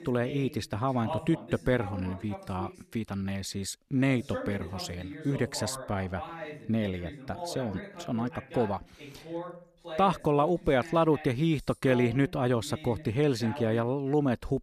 tulee iitistä havainto. tyttöperhonen viitannee siis neitoperhoseen. Yhdeksäs päivä neljättä. Se on, se on aika kova. Tahkolla upeat ladut ja hiihtokeli nyt ajoissa kohti Helsinkiä ja lumet